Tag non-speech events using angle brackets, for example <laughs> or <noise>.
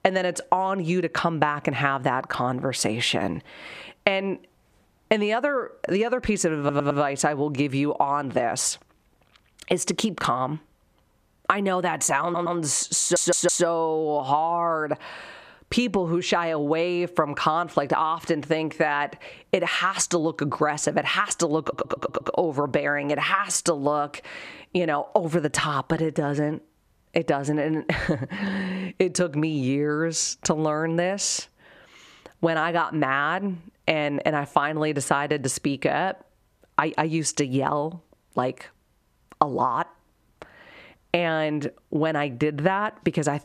and then it's on you to come back and have that conversation and and the other the other piece of advice I will give you on this is to keep calm. I know that sounds so hard. People who shy away from conflict often think that it has to look aggressive, it has to look overbearing, it has to look, you know, over the top, but it doesn't, it doesn't. And <laughs> it took me years to learn this. When I got mad and and I finally decided to speak up. I, I used to yell like a lot, and when I did that, because I